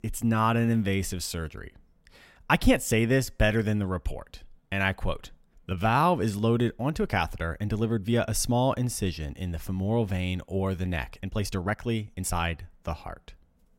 it's not an invasive surgery. I can't say this better than the report, and I quote. The valve is loaded onto a catheter and delivered via a small incision in the femoral vein or the neck and placed directly inside the heart.